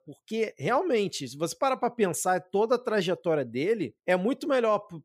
Porque, realmente, se você parar pra pensar toda a trajetória dele, é muito melhor pro,